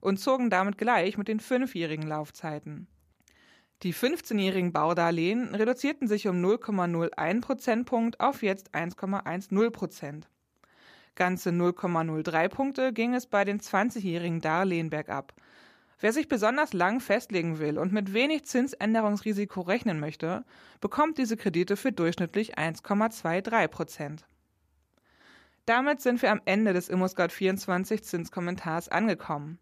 und zogen damit gleich mit den fünfjährigen Laufzeiten. Die 15-jährigen Baudarlehen reduzierten sich um 0,01 Prozentpunkt auf jetzt 1,10 Prozent. Ganze 0,03 Punkte ging es bei den 20-jährigen Darlehen bergab. Wer sich besonders lang festlegen will und mit wenig Zinsänderungsrisiko rechnen möchte, bekommt diese Kredite für durchschnittlich 1,23 Prozent. Damit sind wir am Ende des ImmoScout24 Zinskommentars angekommen.